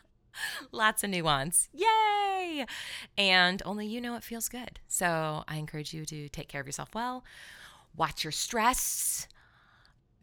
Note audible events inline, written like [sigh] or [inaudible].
[laughs] Lots of nuance. Yay! And only you know it feels good. So I encourage you to take care of yourself well, watch your stress.